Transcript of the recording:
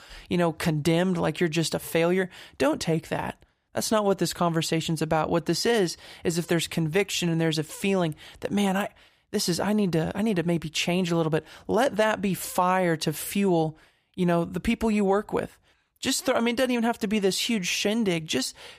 you know, condemned like you're just a failure, don't take that. That's not what this conversation's about. What this is is if there's conviction and there's a feeling that man, I this is I need to I need to maybe change a little bit. Let that be fire to fuel, you know, the people you work with. Just, throw, I mean, it doesn't even have to be this huge shindig. Just